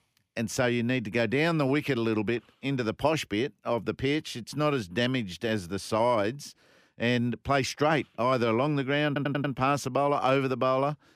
and so you need to go down the wicket a little bit into the posh bit of the pitch it's not as damaged as the sides and play straight either along the ground past the bowler over the bowler